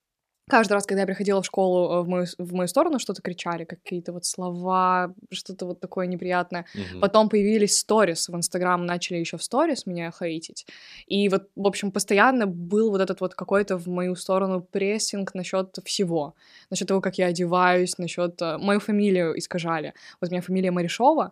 каждый раз, когда я приходила в школу в мою в мою сторону, что-то кричали какие-то вот слова, что-то вот такое неприятное. Угу. Потом появились сторис в Инстаграм, начали еще сторис меня хейтить. И вот в общем постоянно был вот этот вот какой-то в мою сторону прессинг насчет всего насчет того, как я одеваюсь, насчет мою фамилию искажали. Вот у меня фамилия Маришова,